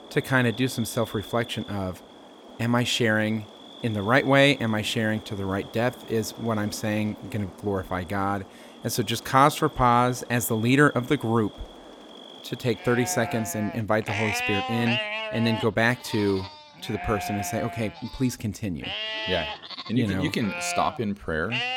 to kind of do some self-reflection of Am I sharing in the right way? Am I sharing to the right depth? Is what I'm saying going to glorify God? And so, just cause for pause as the leader of the group to take 30 seconds and invite the Holy Spirit in, and then go back to to the person and say, "Okay, please continue." Yeah, and you you can, you can stop in prayer.